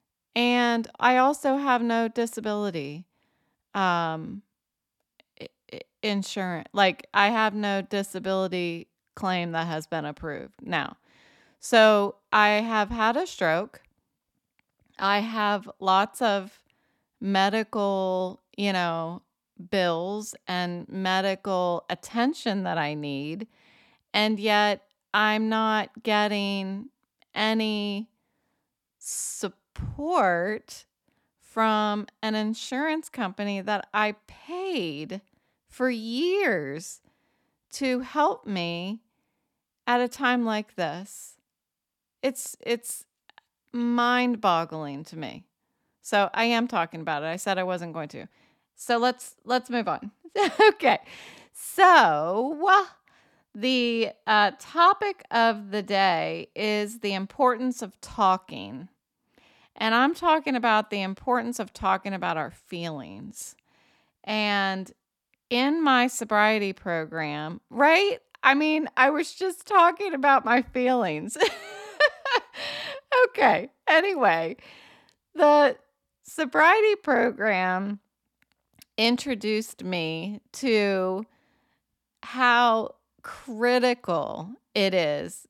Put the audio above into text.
And I also have no disability um, insurance. Like I have no disability claim that has been approved now. So I have had a stroke. I have lots of medical, you know, bills and medical attention that I need and yet i'm not getting any support from an insurance company that i paid for years to help me at a time like this it's, it's mind boggling to me so i am talking about it i said i wasn't going to so let's let's move on okay so the uh, topic of the day is the importance of talking. And I'm talking about the importance of talking about our feelings. And in my sobriety program, right? I mean, I was just talking about my feelings. okay. Anyway, the sobriety program introduced me to how. Critical it is